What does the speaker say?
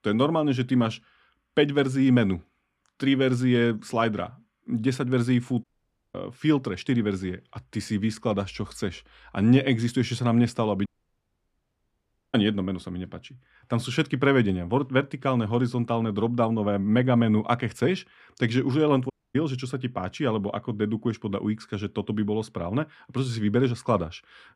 To je normálne, že ty máš 5 verzií menu tri verzie slidera 10 verzií futra, filtre, 4 verzie a ty si vyskladaš, čo chceš. A neexistuje, že sa nám nestalo, aby ani jedno meno sa mi nepačí. Tam sú všetky prevedenia. Vertikálne, horizontálne, dropdownové, mega menu, aké chceš. Takže už je len tvoj štýl, že čo sa ti páči, alebo ako dedukuješ podľa UX, že toto by bolo správne. A proste si vybereš a skladáš.